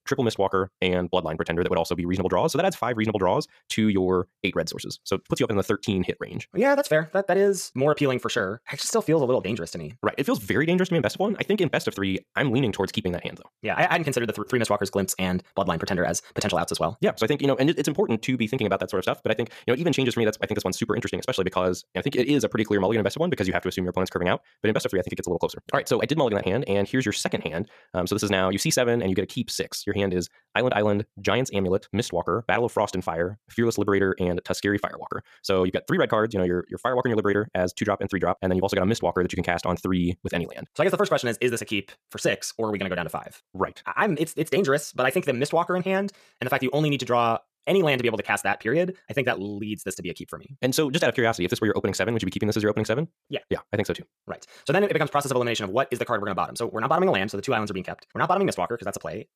triple mist walker. And bloodline pretender that would also be reasonable draws. So that adds five reasonable draws to your eight red sources. So it puts you up in the 13 hit range. Yeah, that's fair. That that is more appealing for sure. It just still feels a little dangerous to me. Right. It feels very dangerous to me in best of one. I think in best of three, I'm leaning towards keeping that hand though. Yeah, I hadn't considered the th- Three Mistwalkers, Glimpse, and Bloodline Pretender as potential outs as well. Yeah, so I think, you know, and it, it's important to be thinking about that sort of stuff, but I think, you know, it even changes for me, That's I think this one's super interesting, especially because, and I think it is a pretty clear mulligan in best of one, because you have to assume your opponent's curving out, but in best of three, I think it gets a little closer. All right, so I did mulligan that hand, and here's your second hand. Um, so this is now, you see seven, and you get a keep six. Your hand is... Island Island, Giants Amulet, Mistwalker, Battle of Frost and Fire, Fearless Liberator, and Tuskeri Firewalker. So you've got three red cards, you know, your, your Firewalker and your Liberator as two drop and three drop. And then you've also got a Mistwalker that you can cast on three with any land. So I guess the first question is: is this a keep for six, or are we gonna go down to five? Right. I, I'm it's it's dangerous, but I think the mistwalker in hand, and the fact that you only need to draw any land to be able to cast that period. I think that leads this to be a keep for me. And so, just out of curiosity, if this were your opening seven, would you be keeping this as your opening seven? Yeah, yeah, I think so too. Right. So then it becomes process of elimination of what is the card we're going to bottom. So we're not bottoming a land. So the two islands are being kept. We're not bottoming Mistwalker because that's a play.